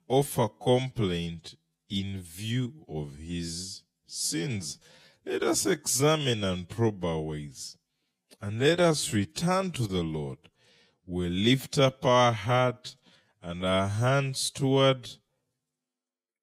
offer complaint? In view of his sins, let us examine and probe our ways and let us return to the Lord. We lift up our heart and our hands toward